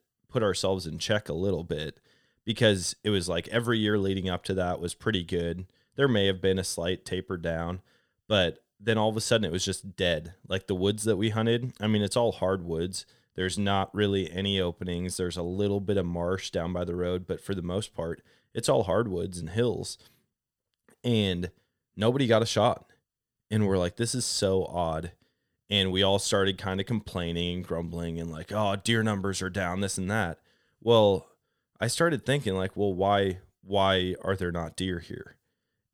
put ourselves in check a little bit because it was like every year leading up to that was pretty good. There may have been a slight taper down, but then all of a sudden it was just dead. Like the woods that we hunted, I mean, it's all hardwoods. There's not really any openings. There's a little bit of marsh down by the road, but for the most part, it's all hardwoods and hills and nobody got a shot and we're like this is so odd and we all started kind of complaining grumbling and like oh deer numbers are down this and that well i started thinking like well why why are there not deer here